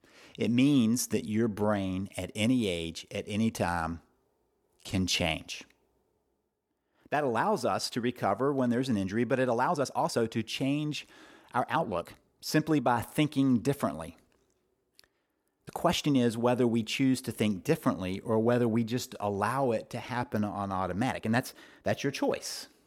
it means that your brain at any age at any time can change that allows us to recover when there's an injury but it allows us also to change our outlook simply by thinking differently the question is whether we choose to think differently or whether we just allow it to happen on automatic and that's that's your choice